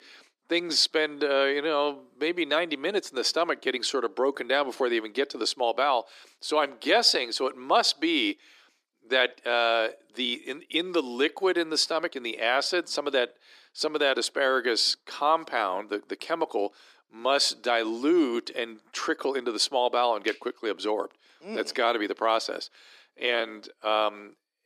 Things spend, uh, you know, maybe ninety minutes in the stomach, getting sort of broken down before they even get to the small bowel. So I'm guessing. So it must be that uh, the in, in the liquid in the stomach, in the acid, some of that some of that asparagus compound, the the chemical, must dilute and trickle into the small bowel and get quickly absorbed. Mm. That's got to be the process. And um,